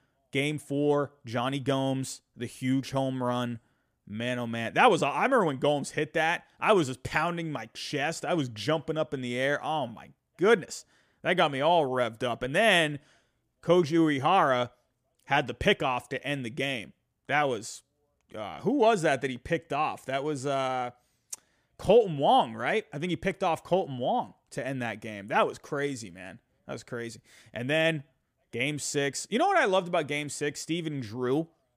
game four, Johnny Gomes, the huge home run. Man, oh man, that was—I remember when Gomes hit that. I was just pounding my chest. I was jumping up in the air. Oh my goodness, that got me all revved up. And then Koji Uehara had the pickoff to end the game. That was—who uh, was that that he picked off? That was uh, Colton Wong, right? I think he picked off Colton Wong to end that game. That was crazy, man. That was crazy. And then Game Six—you know what I loved about Game Six? Steven Drew